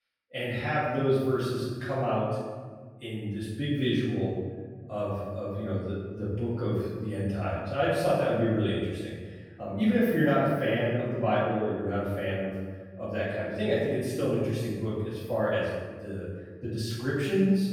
and have those verses come out in this big visual of of you know the, the book of the end times i just thought that would be really interesting um even if you're not a fan of the bible or you're not a fan of of that type of thing i think it's still an interesting book as far as the the descriptions